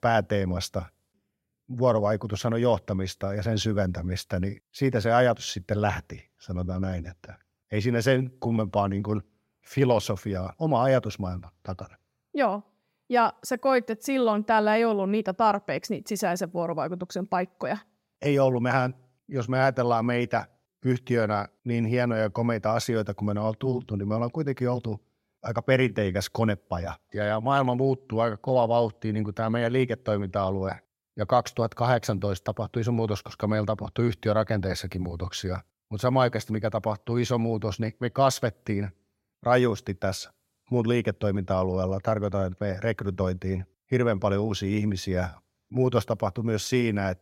pääteemasta, vuorovaikutus sano johtamista ja sen syventämistä, niin siitä se ajatus sitten lähti, sanotaan näin, että ei siinä sen kummempaa niin kuin filosofiaa, oma ajatusmaailma takana. Joo, ja sä koit, että silloin täällä ei ollut niitä tarpeeksi, niitä sisäisen vuorovaikutuksen paikkoja. Ei ollut, mehän, jos me ajatellaan meitä yhtiönä niin hienoja ja komeita asioita, kun me ne on tultu, niin me ollaan kuitenkin oltu Aika perinteikäs konepaja. Ja, ja maailma muuttuu aika kova vauhtiin, niin kuin tämä meidän liiketoiminta-alue. Ja 2018 tapahtui iso muutos, koska meillä tapahtui yhtiörakenteissakin muutoksia. Mutta sama aikaan, mikä tapahtui iso muutos, niin me kasvettiin rajusti tässä muut liiketoiminta-alueella. Tarkoitan, että me rekrytoitiin hirveän paljon uusia ihmisiä. Muutos tapahtui myös siinä,